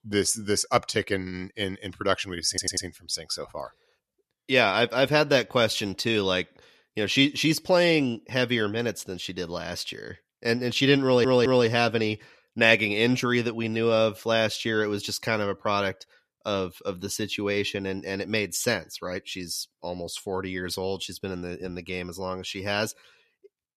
this this uptick in, in in production we've seen from Sync so far. Yeah, I've I've had that question too. Like, you know, she she's playing heavier minutes than she did last year. And and she didn't really have any nagging injury that we knew of last year. It was just kind of a product of of the situation and, and it made sense, right? She's almost forty years old. She's been in the in the game as long as she has.